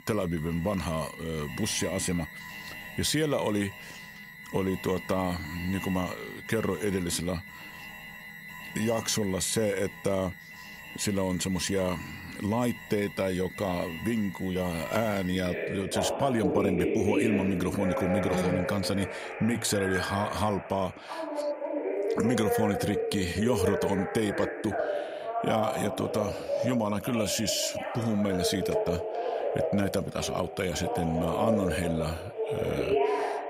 Tel Avivin vanha bussiasema. Ja siellä oli... Oli tuota, niin kuin mä kerroin edellisellä jaksolla se, että sillä on semmoisia laitteita, joka vinkuu ja ääniä. Se olisi paljon parempi puhua ilman mikrofonia kuin mikrofonin mm. kanssa, niin mikseri oli halpaa. Mikrofonit rikki, johdot on teipattu. Ja, ja tuota Jumala kyllä siis puhuu meille siitä, että, että näitä pitäisi auttaa. Ja sitten mä annan heillä